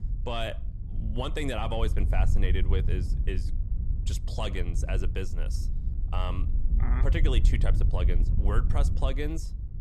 But one thing that I've always been fascinated with is is just plugins as a business um uh-huh. particularly two types of plugins wordpress plugins